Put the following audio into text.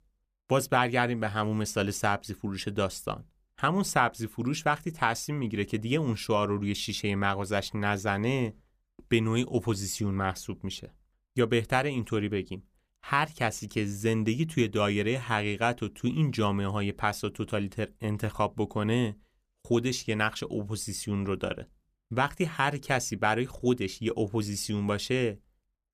باز برگردیم به همون مثال سبزی فروش داستان. همون سبزی فروش وقتی تصمیم میگیره که دیگه اون شعار رو روی شیشه مغازش نزنه به نوعی اپوزیسیون محسوب میشه یا بهتر اینطوری بگیم هر کسی که زندگی توی دایره حقیقت و تو این جامعه های پس توتالیتر انتخاب بکنه خودش یه نقش اپوزیسیون رو داره وقتی هر کسی برای خودش یه اپوزیسیون باشه